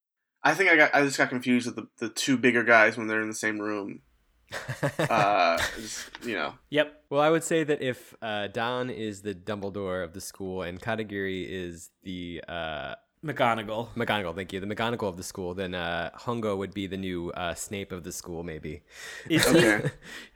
i think i got i just got confused with the, the two bigger guys when they're in the same room uh, just, you know, yep. Well, I would say that if uh, Don is the Dumbledore of the school and Katagiri is the uh, McGonagall McGonagall, thank you, the McGonagall of the school, then uh, Hongo would be the new uh, Snape of the school, maybe.